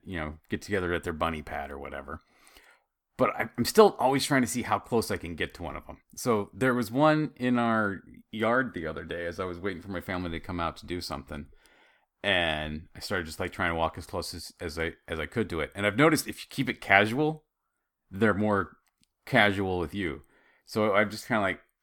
you know get together at their bunny pad or whatever but i'm still always trying to see how close i can get to one of them so there was one in our yard the other day as i was waiting for my family to come out to do something and i started just like trying to walk as close as, as i as i could to it and i've noticed if you keep it casual they're more casual with you so i'm just kind of like